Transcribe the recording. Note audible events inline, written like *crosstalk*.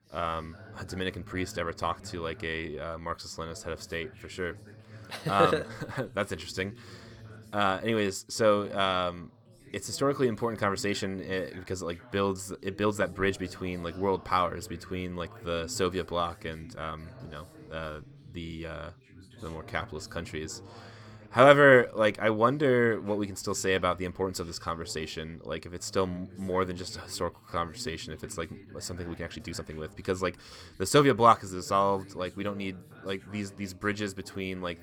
a Dominican priest ever talked to like a uh, Marxist Leninist head of state for sure um, *laughs* *laughs* that's interesting uh, anyways so um, it's a historically important conversation because it like builds it builds that bridge between like world powers between like the Soviet bloc and um, you know the uh, the uh, the more capitalist countries, however, like I wonder what we can still say about the importance of this conversation. Like, if it's still m- more than just a historical conversation, if it's like something we can actually do something with, because like the Soviet bloc has dissolved. Like, we don't need like these these bridges between like